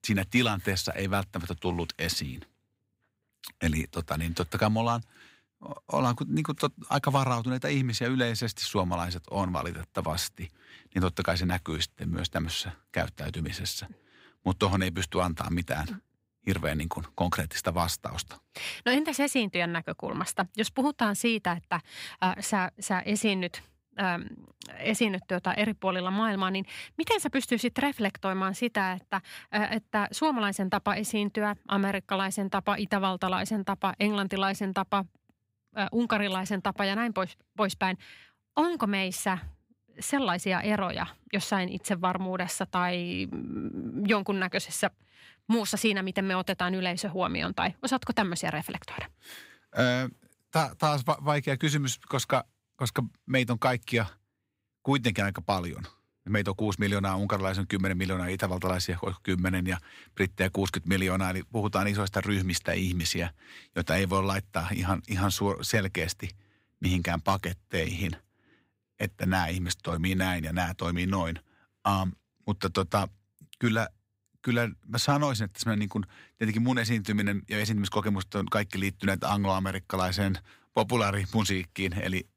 siinä tilanteessa ei välttämättä tullut esiin. Eli tota, niin totta kai me ollaan... Ollaanko niin tot, aika varautuneita ihmisiä yleisesti, suomalaiset on valitettavasti, niin totta kai se näkyy sitten myös tämmöisessä käyttäytymisessä. Mutta tuohon ei pysty antaa mitään hirveän niin konkreettista vastausta. No entäs esiintyjän näkökulmasta? Jos puhutaan siitä, että äh, sä, sä esiinnyt äh, tuota eri puolilla maailmaa, niin miten sä pystyisit reflektoimaan sitä, että, äh, että suomalaisen tapa esiintyä, amerikkalaisen tapa, itävaltalaisen tapa, englantilaisen tapa – unkarilaisen tapa ja näin pois, pois päin. Onko meissä sellaisia eroja jossain itsevarmuudessa tai jonkunnäköisessä muussa siinä, miten me otetaan yleisö huomioon tai osaatko tämmöisiä reflektoida? Öö, Tämä ta, on va- vaikea kysymys, koska, koska meitä on kaikkia kuitenkin aika paljon. Meitä on 6 miljoonaa, unkarilaisen 10 miljoonaa, itävaltalaisia 10 ja brittejä 60 miljoonaa. Eli puhutaan isoista ryhmistä ihmisiä, joita ei voi laittaa ihan, ihan suor- selkeästi mihinkään paketteihin, että nämä ihmiset toimii näin ja nämä toimii noin. Um, mutta tota, kyllä, kyllä, mä sanoisin, että mä niin kun, tietenkin mun esiintyminen ja esiintymiskokemus on kaikki liittyneet anglo-amerikkalaiseen populaarimusiikkiin, eli,